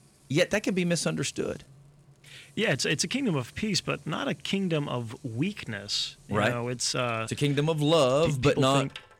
yet that can be misunderstood. Yeah, it's it's a kingdom of peace, but not a kingdom of weakness. You right. know, it's uh, it's a kingdom of love, pe- but not think,